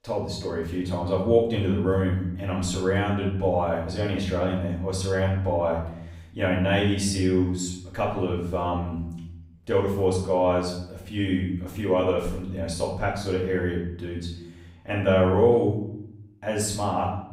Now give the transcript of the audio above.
told this story a few times. I've walked into the room, and I'm surrounded by. I was the only Australian there. I was surrounded by, you know, Navy Seals, a couple of um, Delta Force guys, a few, a few other from you know stock sort of area dudes, and they are all as smart.